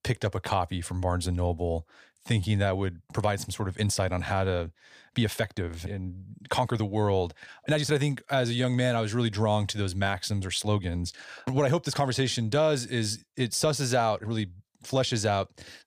picked up a copy from barnes & noble thinking that would provide some sort of insight on how to be effective and conquer the world. and as you said, i think as a young man i was really drawn to those maxims or slogans. But what i hope this conversation does is it susses out and really flushes out